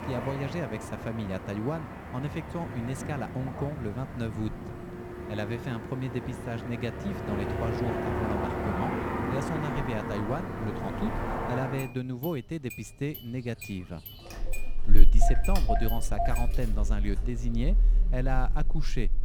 qui a voyagé avec sa famille à Taïwan en effectuant une escale à Hong Kong le 29 août. Elle avait fait un premier dépistage négatif dans les trois jours avant l'embarquement et à son arrivée à Taïwan, le 30 août, elle avait de nouveau été dépistée négative. Le 10 septembre, durant sa quarantaine dans un lieu désigné, elle a accouché